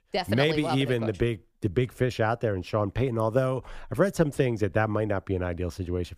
maybe even the big, the big fish out there in Sean Payton. Although I've read some things that that might not be an ideal situation